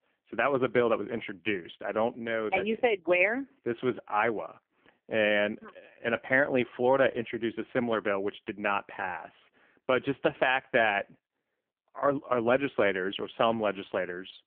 So that was a bill that was introduced. I don't know that and you said where? It, this was Iowa and huh. and apparently, Florida introduced a similar bill, which did not pass. But just the fact that our our legislators or some legislators